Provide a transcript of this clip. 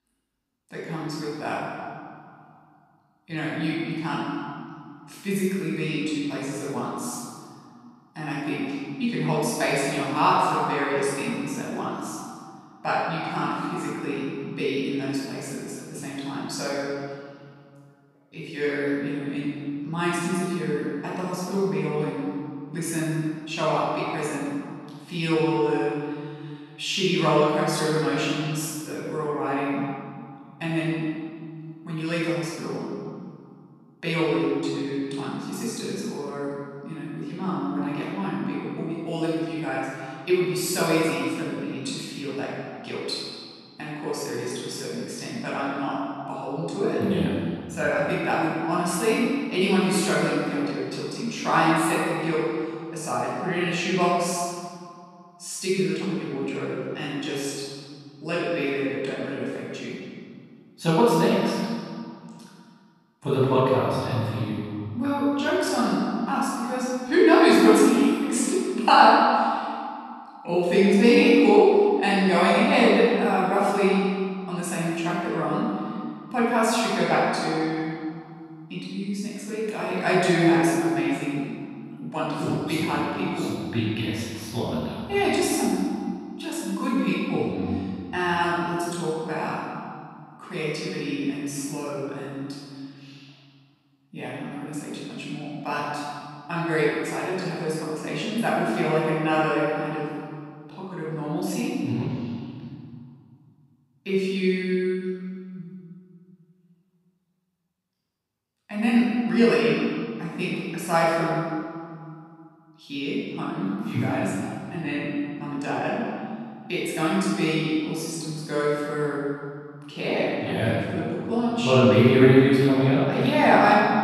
that comes with that. You know, you you can't. Physically be in two places at once. And I think you can hold space in your heart for various things at once, but you can't physically be in those places at the same time. So, if you're, you know, in my instance, if you're at the hospital, be all in, listen, show up, be present, feel all the shitty roller coaster of emotions that we're all riding. And then when you leave the hospital, be all into time with your sisters or you know with your mom or when I get home be all in with you guys it would be so easy for me to feel that guilt and of course there is to a certain extent but I'm not beholden to it yeah so i think that would honestly anyone who's struggling with the idea of tilting try and set the guilt aside put it in a shoebox stick it in the top of your wardrobe and just let it be there but don't let it affect you so what's next for the podcast and for you. Well, jokes on us because who knows what's next. But all things being equal, and going ahead uh, roughly on the same track that we're on, podcasts should go back to interviews next week. I I do have some amazing, wonderful, Ooh, big-hearted some, people, some big guests lined up. Yeah, just some just good people. Mm. Uh, lots of talk about creativity and slow and. Yeah, I'm not going to say too much more, but I'm very excited to have those conversations. That will feel like another kind of pocket of normalcy. Mm-hmm. If you. And then, really, I think aside from here, home, you guys, and then mum and dad, it's going to be all systems go for care yeah. I think, for the book launch. A lot of media interviews coming up? Uh, yeah, I'm